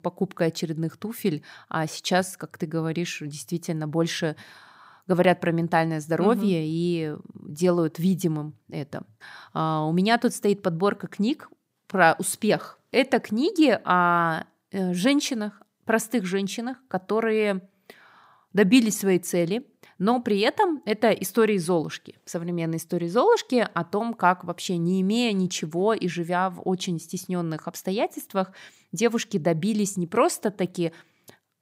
покупкой очередных туфель, а сейчас, как ты говоришь, действительно больше говорят про ментальное здоровье uh-huh. и делают видимым это. У меня тут стоит подборка книг про успех. Это книги о женщинах, простых женщинах, которые добились своей цели. Но при этом это истории Золушки, современной истории Золушки о том, как вообще не имея ничего и живя в очень стесненных обстоятельствах, девушки добились не просто такие